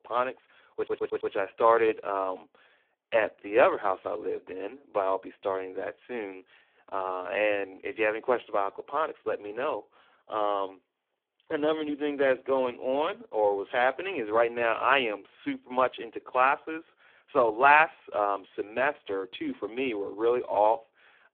which i started um, at the other house i lived in but i'll be starting that soon uh, and if you have any questions about aquaponics, let me know. Um, another new thing that's going on or was happening is right now I am super much into classes. So, last um, semester or two for me were really off.